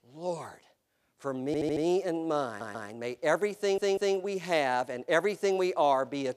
Lord, for me and mine, may everything we have and everything we are be a